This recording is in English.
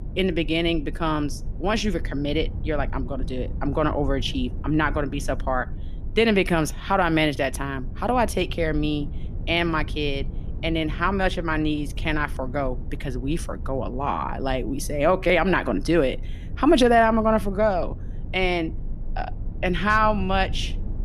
in the beginning, becomes once you've committed, you're like, I'm gonna do it. I'm gonna overachieve. I'm not gonna be so hard. Then it becomes, how do I manage that time? How do I take care of me and my kid? And then, how much of my needs can I forego? Because we forego a lot. Like we say, okay, I'm not gonna do it. How much of that am I gonna forego? And uh, and how much